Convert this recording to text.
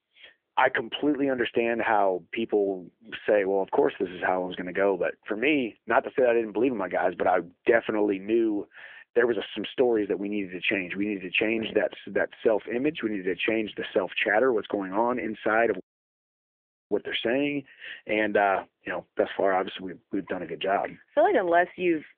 i completely understand how people say, well, of course this is how it was going to go. but for me, not to say that i didn't believe in my guys, but i definitely knew there was a, some stories that we needed to change. we needed to change right. that that self-image. we needed to change the self-chatter, what's going on inside of what they're saying. and, uh, you know, thus far, obviously, we've, we've done a good job. i feel like unless you've